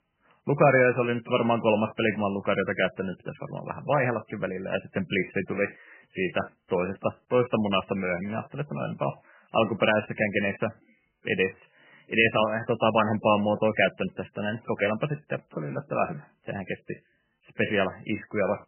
Lukario, se oli nyt varmaan kolmas peli, kun mä Lukariota käyttänyt, pitäisi varmaan vähän vaihdellakin välillä, ja sitten Blissi tuli siitä toisesta, Toista munasta myöhemmin, ja ajattelin, että no, on alkuperäisessä kenkeneissä edes edes on tota, vanhempaa muotoa käyttänyt tästä, niin kokeillaanpa sitten. Se oli yllättävän hyvä. Sehän kesti spesiaaliskuja vaikka